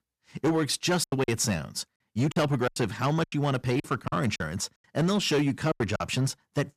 It works just the way it sounds. You tell Progressive how much you want to pay for car insurance, and they'll show you coverage options that